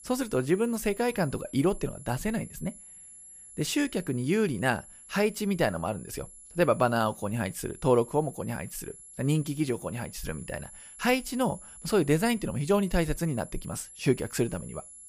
。そうすると自分の世界観とか色っていうのは出せないんですね。で、集客に有利な配置みたいなのもあるんですよ。例えばバナーをここに配置する、登録をもここに配置する、人気記事をここに配置するみたいな、配置のそういうデザインっていうのも非常に大切になってきます。集客するためには